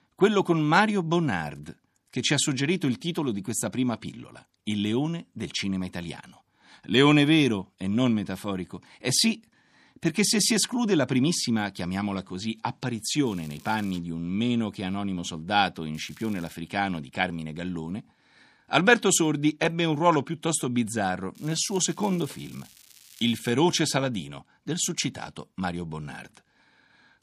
quello con Mario Bonnard, che ci ha suggerito il titolo di questa prima pillola, Il leone del cinema italiano. Leone vero e non metaforico, e sì. Perché, se si esclude la primissima, chiamiamola così, apparizione nei panni di un meno che anonimo soldato in Scipione l'Africano di Carmine Gallone, Alberto Sordi ebbe un ruolo piuttosto bizzarro nel suo secondo film, Il feroce Saladino, del succitato Mario Bonnard.